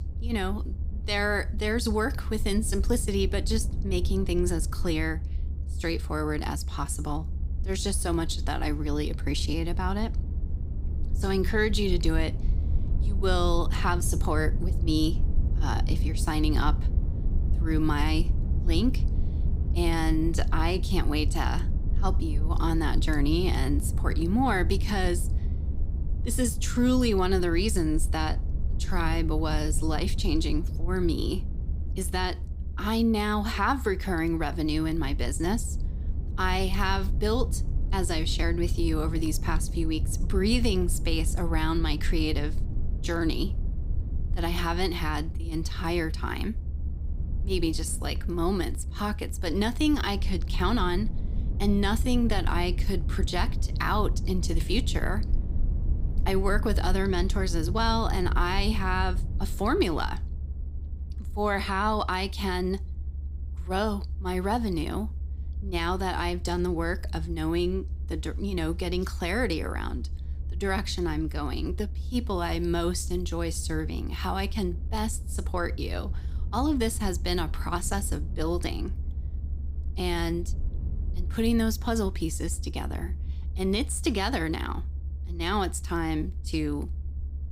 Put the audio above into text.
you know there there's work within simplicity but just making things as clear straightforward as possible there's just so much of that i really appreciate about it so i encourage you to do it you will have support with me uh, if you're signing up through my link, and I can't wait to help you on that journey and support you more because this is truly one of the reasons that Tribe was life changing for me is that I now have recurring revenue in my business. I have built, as I've shared with you over these past few weeks, breathing space around my creative journey that I haven't had the entire time maybe just like moments pockets but nothing I could count on and nothing that I could project out into the future I work with other mentors as well and I have a formula for how I can grow my revenue now that I've done the work of knowing the you know getting clarity around the direction i'm going, the people i most enjoy serving, how i can best support you. All of this has been a process of building and and putting those puzzle pieces together. And it's together now. And now it's time to